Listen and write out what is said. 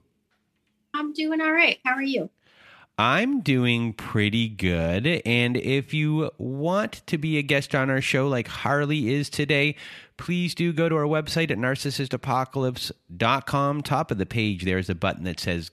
I'm doing all right. How are you? I'm doing pretty good. And if you want to be a guest on our show, like Harley is today, Please do go to our website at narcissistapocalypse.com. Top of the page, there's a button that says